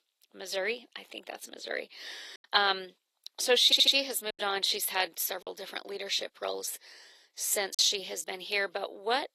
Missouri. I think that's Missouri. Um, so she has moved on. She's had several different leadership roles. Since she has been here, but what